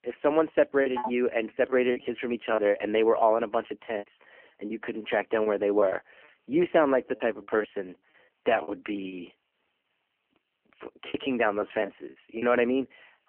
If someone separated you and separated your kids from each other and they were all in a bunch of tents and you couldn't track down where they were, you sound like the type of person that would be f- kicking down those fences you know what i mean